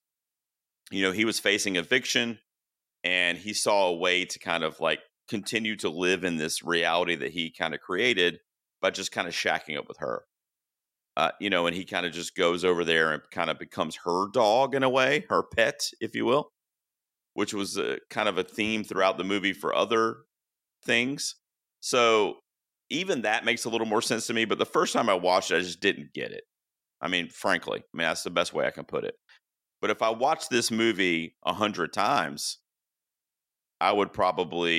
you know, he was facing eviction and he saw a way to kind of like continue to live in this reality that he kind of created by just kind of shacking up with her. Uh, you know, and he kind of just goes over there and kind of becomes her dog in a way, her pet, if you will. Which was a, kind of a theme throughout the movie for other things. So even that makes a little more sense to me. But the first time I watched it, I just didn't get it. I mean, frankly, I mean that's the best way I can put it. But if I watched this movie a hundred times, I would probably